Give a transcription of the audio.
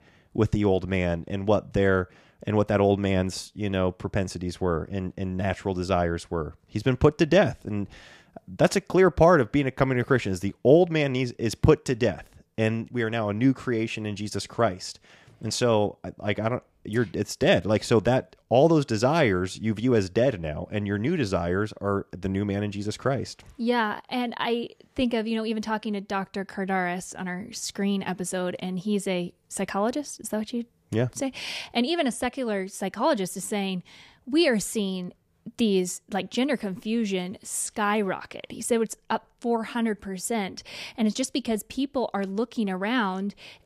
with the old man and what their and what that old man's you know propensities were and, and natural desires were he's been put to death and that's a clear part of being a coming to christian is the old man needs is put to death and we are now a new creation in Jesus Christ and so, like I don't, you're it's dead. Like so that all those desires you view as dead now, and your new desires are the new man in Jesus Christ. Yeah, and I think of you know even talking to Doctor Cardaris on our screen episode, and he's a psychologist. Is that what you yeah say? And even a secular psychologist is saying we are seeing. These like gender confusion skyrocket. He said it's up 400%. And it's just because people are looking around